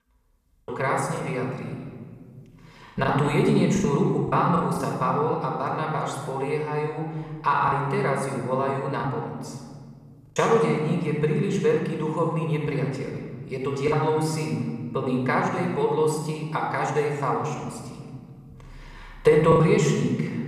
to krásne vyjadrí. Na tú jedinečnú ruku pánovu sa Pavol a Barnabáš spoliehajú a aj teraz ju volajú na pomoc. Čarodejník je príliš veľký duchovný nepriateľ. Je to diablov syn, plný každej podlosti a každej falošnosti. Tento hriešník,